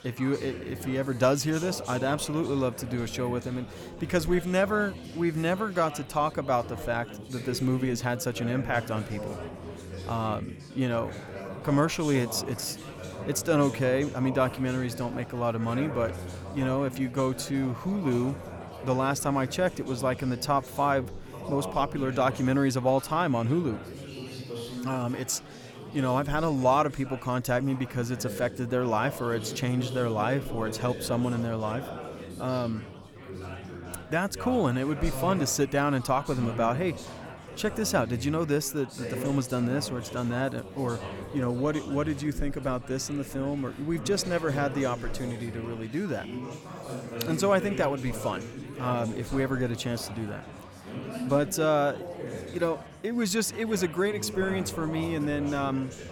if you if he ever does hear this, I'd absolutely love to do a show with him. And because we've never we've never got to talk about the fact that this movie has had such an impact on people. Um, You know, commercially, it's it's it's done okay. I mean, documentaries don't make a lot of money, but you know, if you go to Hulu, the last time I checked, it was like in the top five most popular documentaries of all time on Hulu. Um, It's you know, I've had a lot of people contact me because it's affected their life or it's changed their life or it's helped someone in their life. Um, that's cool. And it would be fun to sit down and talk with them about, hey, check this out. Did you know this, that, that the film has done this or it's done that? Or, you know, what what did you think about this in the film? Or we've just never had the opportunity to really do that. And so I think that would be fun um, if we ever get a chance to do that. But, uh, you know, it was just, it was a great experience for me. And then, um,